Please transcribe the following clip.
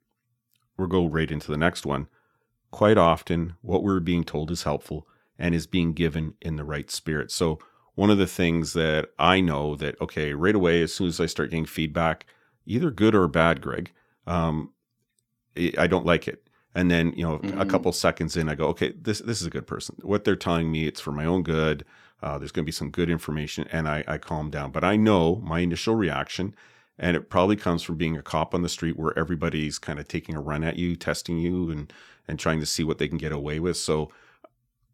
um, we'll go right into the next one. Quite often, what we're being told is helpful and is being given in the right spirit. So one of the things that I know that, okay, right away, as soon as I start getting feedback, either good or bad, Greg, um, I don't like it. And then, you know, mm-hmm. a couple seconds in, I go, okay, this, this is a good person. What they're telling me, it's for my own good. Uh, there's going to be some good information and I, I calm down, but I know my initial reaction, and it probably comes from being a cop on the street where everybody's kind of taking a run at you, testing you and, and trying to see what they can get away with. So,